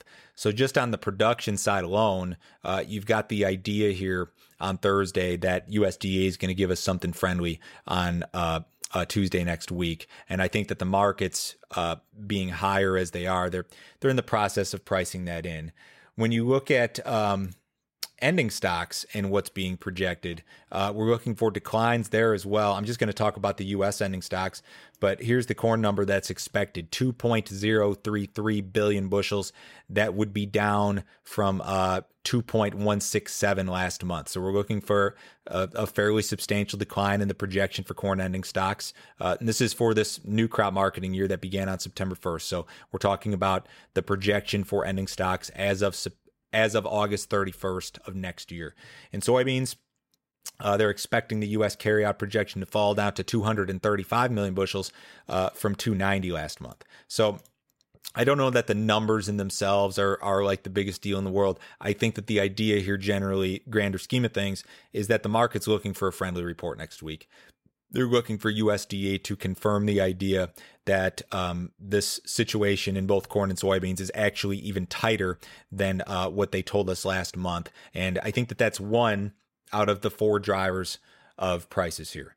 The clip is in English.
So just on the production side alone, uh, you've got the idea here on Thursday that USDA is going to give us something friendly on. uh, Tuesday next week, and I think that the markets uh, being higher as they are they're they're in the process of pricing that in when you look at um Ending stocks and what's being projected. Uh, we're looking for declines there as well. I'm just going to talk about the U.S. ending stocks, but here's the corn number that's expected: 2.033 billion bushels. That would be down from uh, 2.167 last month. So we're looking for a, a fairly substantial decline in the projection for corn ending stocks. Uh, and this is for this new crop marketing year that began on September 1st. So we're talking about the projection for ending stocks as of. Su- as of August 31st of next year. And soybeans, uh, they're expecting the US carryout projection to fall down to 235 million bushels uh, from 290 last month. So I don't know that the numbers in themselves are, are like the biggest deal in the world. I think that the idea here, generally, grander scheme of things, is that the market's looking for a friendly report next week. They're looking for USDA to confirm the idea that um, this situation in both corn and soybeans is actually even tighter than uh, what they told us last month. And I think that that's one out of the four drivers of prices here.